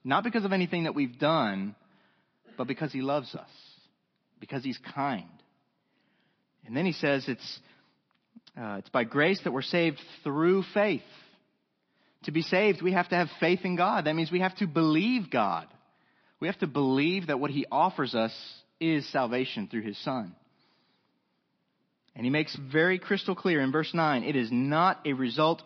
not because of anything that we've done, but because he loves us, because he's kind. And then he says it's, uh, it's by grace that we're saved through faith. To be saved, we have to have faith in God. That means we have to believe God. We have to believe that what He offers us is salvation through His Son. And He makes very crystal clear in verse 9 it is not a result